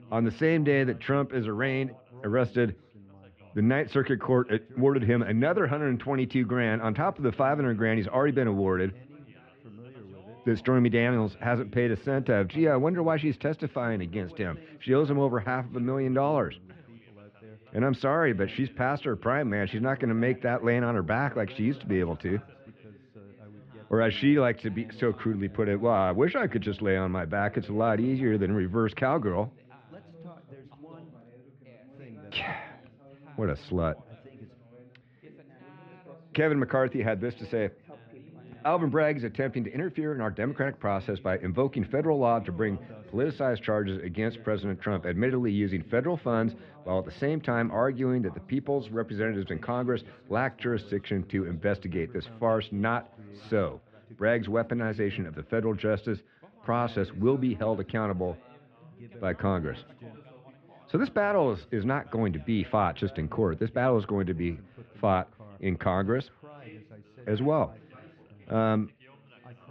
On the same day that Trump is arraigned, arrested, the Ninth Circuit Court awarded him another 122 grand on top of the 500 grand he's already been awarded. That Stormy Daniels hasn't paid a cent of. Gee, I wonder why she's testifying against him. She owes him over half of a million dollars. And I'm sorry, but she's past her prime, man. She's not going to make that laying on her back like she used to be able to. Or as she likes to be so crudely put it, well, I wish I could just lay on my back. It's a lot easier than reverse cowgirl. God, what a slut. Kevin McCarthy had this to say. Alvin Bragg is attempting to interfere in our democratic process by invoking federal law to bring politicized charges against President Trump, admittedly using federal funds, while at the same time arguing that the people's representatives in Congress lack jurisdiction to investigate this farce. Not so. Bragg's weaponization of the federal justice process will be held accountable by Congress. So, this battle is, is not going to be fought just in court. This battle is going to be fought in Congress as well. Um,